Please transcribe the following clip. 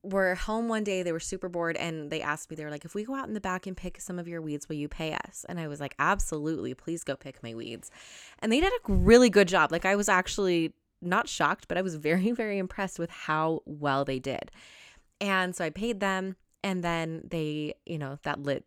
were home one day they were super bored and they asked me they were like if we go out in the back and pick some of your weeds will you pay us and i was like absolutely please go pick my weeds and they did a really good job like i was actually not shocked but i was very very impressed with how well they did and so i paid them and then they, you know, that lit